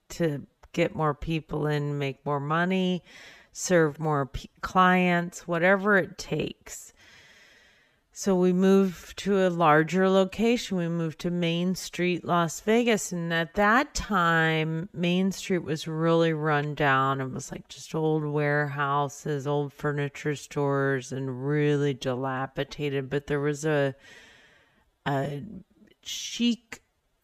to get more people in make more money serve more p- clients whatever it takes so we moved to a larger location. We moved to Main Street, Las Vegas, and at that time, Main Street was really run down. It was like just old warehouses, old furniture stores, and really dilapidated. But there was a a chic